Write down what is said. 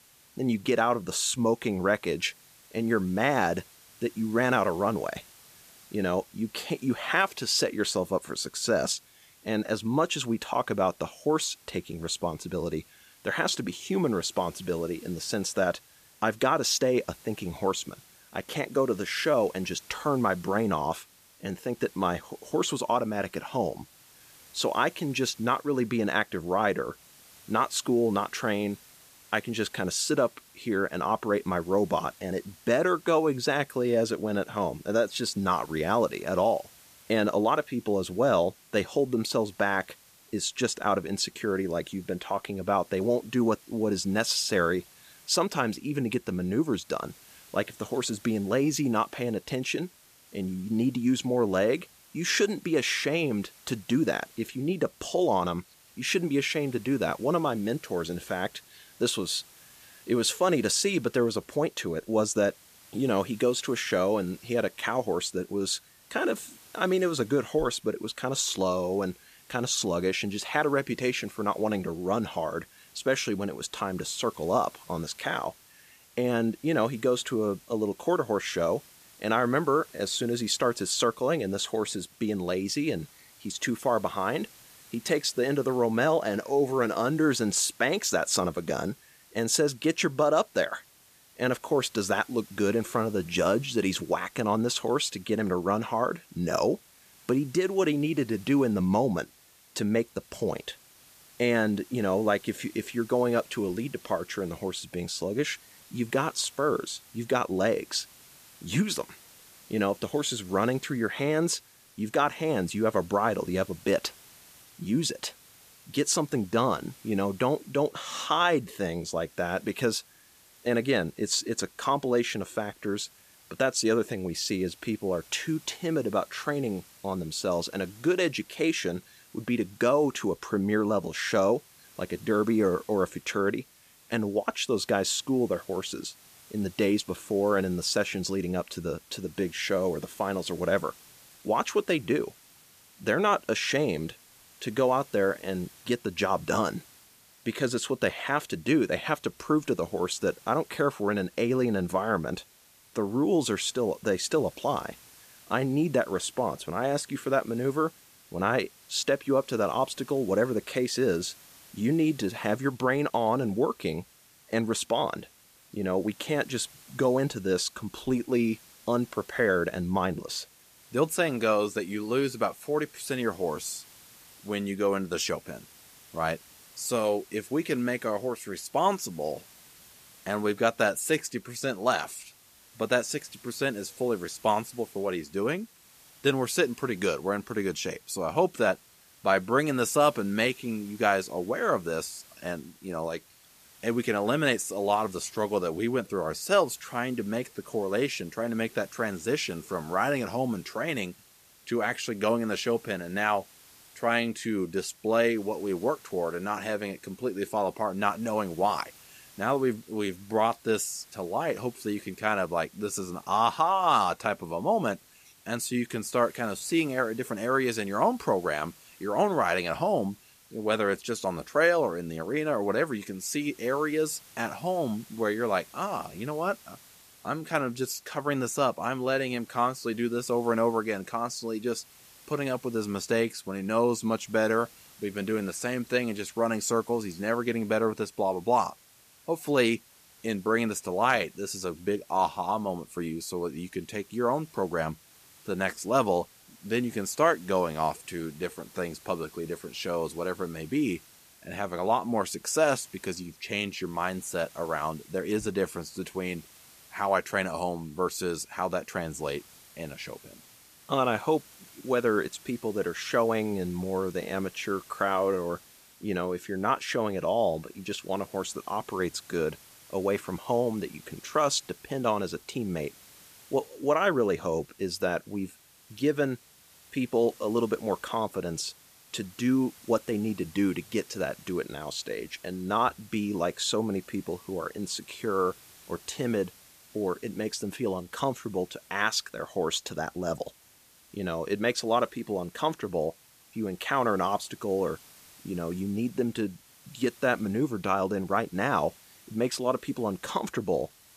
then you get out of the smoking wreckage and you're mad that you ran out of runway you know you can't you have to set yourself up for success and as much as we talk about the horse taking responsibility, there has to be human responsibility in the sense that I've got to stay a thinking horseman. I can't go to the show and just turn my brain off and think that my horse was automatic at home. So I can just not really be an active rider, not school, not train. I can just kind of sit up here and operate my robot, and it better go exactly as it went at home. And that's just not reality at all and a lot of people as well they hold themselves back is just out of insecurity like you've been talking about they won't do what what is necessary sometimes even to get the maneuvers done like if the horse is being lazy not paying attention and you need to use more leg you shouldn't be ashamed to do that if you need to pull on him you shouldn't be ashamed to do that one of my mentors in fact this was it was funny to see but there was a point to it was that you know he goes to a show and he had a cow horse that was Kind of, I mean, it was a good horse, but it was kind of slow and kind of sluggish and just had a reputation for not wanting to run hard, especially when it was time to circle up on this cow. And, you know, he goes to a, a little quarter horse show. And I remember as soon as he starts his circling and this horse is being lazy and he's too far behind, he takes the end of the Romel and over and unders and spanks that son of a gun and says, get your butt up there. And of course, does that look good in front of the judge that he's whacking on this horse to get him to run hard? No. But he did what he needed to do in the moment to make the point. And, you know, like if you if you're going up to a lead departure and the horse is being sluggish, you've got spurs, you've got legs. Use them. You know, if the horse is running through your hands, you've got hands, you have a bridle, you have a bit. Use it. Get something done. You know, don't don't hide things like that because and again, it's, it's a compilation of factors, but that's the other thing we see is people are too timid about training on themselves. And a good education would be to go to a premier level show like a Derby or, or a Futurity and watch those guys school their horses in the days before and in the sessions leading up to the, to the big show or the finals or whatever. Watch what they do. They're not ashamed to go out there and get the job done. Because it's what they have to do. They have to prove to the horse that I don't care if we're in an alien environment, the rules are still they still apply. I need that response. When I ask you for that maneuver, when I step you up to that obstacle, whatever the case is, you need to have your brain on and working and respond. You know, we can't just go into this completely unprepared and mindless. The old saying goes that you lose about forty percent of your horse when you go into the show pen, right? So if we can make our horse responsible and we've got that 60% left, but that 60% is fully responsible for what he's doing, then we're sitting pretty good. We're in pretty good shape. So I hope that by bringing this up and making you guys aware of this and, you know, like, and we can eliminate a lot of the struggle that we went through ourselves trying to make the correlation, trying to make that transition from riding at home and training to actually going in the show pen and now trying to display what we work toward and not having it completely fall apart and not knowing why now that we've we've brought this to light hopefully you can kind of like this is an aha type of a moment and so you can start kind of seeing different areas in your own program your own writing at home whether it's just on the trail or in the arena or whatever you can see areas at home where you're like ah oh, you know what i'm kind of just covering this up i'm letting him constantly do this over and over again constantly just Putting up with his mistakes when he knows much better. We've been doing the same thing and just running circles. He's never getting better with this blah blah blah. Hopefully, in bringing this to light, this is a big aha moment for you, so that you can take your own program to the next level. Then you can start going off to different things publicly, different shows, whatever it may be, and having a lot more success because you've changed your mindset around. There is a difference between how I train at home versus how that translate in a show pen. And I hope whether it's people that are showing and more of the amateur crowd or, you know, if you're not showing at all, but you just want a horse that operates good away from home that you can trust, depend on as a teammate. Well, what I really hope is that we've given people a little bit more confidence to do what they need to do to get to that do it now stage and not be like so many people who are insecure or timid or it makes them feel uncomfortable to ask their horse to that level. You know, it makes a lot of people uncomfortable if you encounter an obstacle or, you know, you need them to get that maneuver dialed in right now. It makes a lot of people uncomfortable